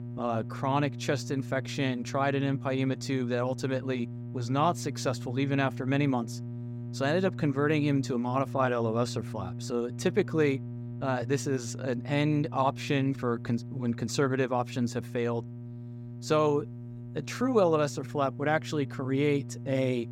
uh, chronic chest infection. Tried an empyema tube that ultimately was not successful, even after many months. So I ended up converting him to a modified LOS or flap. So typically. Uh, this is an end option for con- when conservative options have failed. So a true or flap would actually create a